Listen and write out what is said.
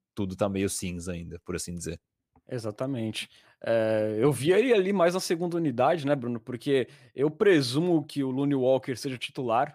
tudo tá meio cinza ainda, por assim dizer. Exatamente. É, eu vi ali mais a segunda unidade, né, Bruno? Porque eu presumo que o Looney Walker seja titular